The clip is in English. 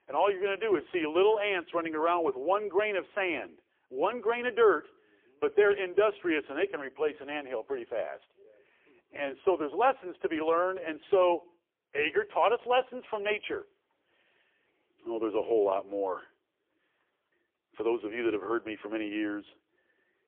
And all you're going to do is see little ants running around with one grain of sand, one grain of dirt, but they're industrious and they can replace an anthill pretty fast. And so there's lessons to be learned. And so Agar taught us lessons from nature. Oh, there's a whole lot more. For those of you that have heard me for many years,